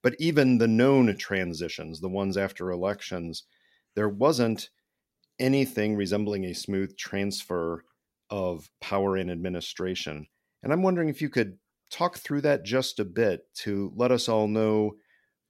but even the known transitions, the ones after elections, there wasn't anything resembling a smooth transfer of power and administration. And I'm wondering if you could talk through that just a bit to let us all know